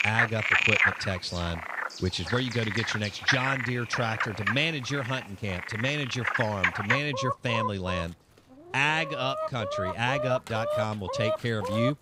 Ag Up Equipment text line, which is where you go to get your next John Deere tractor to manage your hunting camp, to manage your farm, to manage your family land. Ag Up Country, agup.com will take care of you.